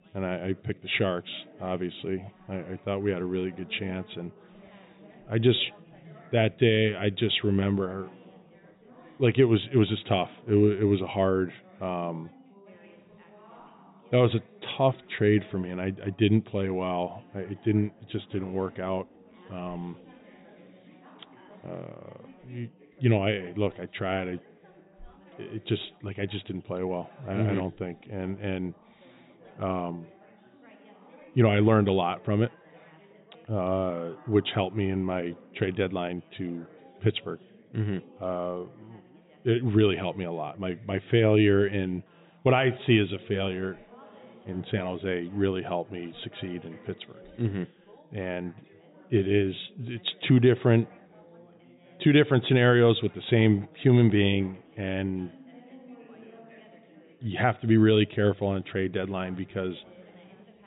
and I, I picked the sharks, obviously I, I thought we had a really good chance. And I just, that day, I just remember like, it was, it was just tough. It was, it was a hard, um, that was a tough trade for me. And I, I didn't play well. I, it didn't, it just didn't work out. Um, uh you, you know, I look, I tried, I it just like I just didn't play well. Mm-hmm. I, I don't think. And and um, you know, I learned a lot from it, uh, which helped me in my trade deadline to Pittsburgh. Mm-hmm. Uh it really helped me a lot. My my failure in what I see as a failure in San Jose really helped me succeed in Pittsburgh. Mm-hmm. And it is it's two different Two different scenarios with the same human being and you have to be really careful on a trade deadline because